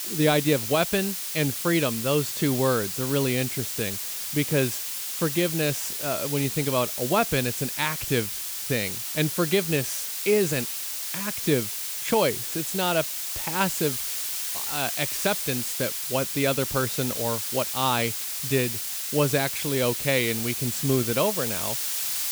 The idea of weapon and freedom, those two words are really interesting because. Forgiveness, uh, when you think about a weapon, it's an active thing. And forgiveness is an active choice. It's not a passive uh, acceptance that what the other person or what I did was actually okay and we can smooth it over now.